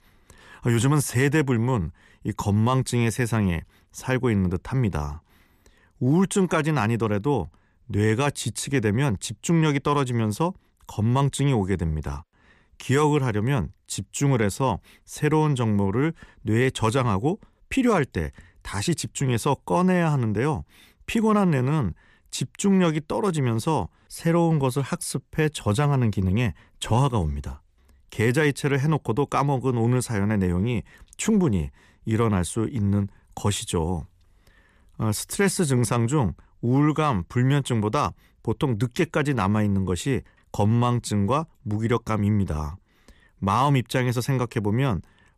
요즘은 세대 불문 이 건망증의 세상에 살고 있는 듯합니다. 우울증까지는 아니더라도. 뇌가 지치게 되면 집중력이 떨어지면서 건망증이 오게 됩니다. 기억을 하려면 집중을 해서 새로운 정보를 뇌에 저장하고 필요할 때 다시 집중해서 꺼내야 하는데요. 피곤한 뇌는 집중력이 떨어지면서 새로운 것을 학습해 저장하는 기능에 저하가 옵니다. 계좌 이체를 해놓고도 까먹은 오늘 사연의 내용이 충분히 일어날 수 있는 것이죠. 스트레스 증상 중 우울감, 불면증보다 보통 늦게까지 남아있는 것이 건망증과 무기력감입니다. 마음 입장에서 생각해보면,